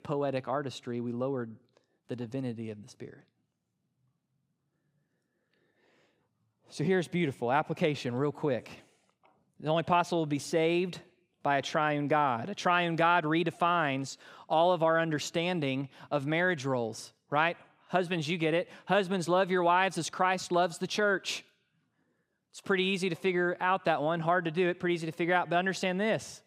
poetic artistry, we lowered the divinity of the Spirit. So here's beautiful application real quick. The only possible will be saved by a triune God. A triune God redefines all of our understanding of marriage roles, right? Husbands, you get it. Husbands love your wives as Christ loves the church. It's pretty easy to figure out that one. Hard to do, it pretty easy to figure out. But understand this.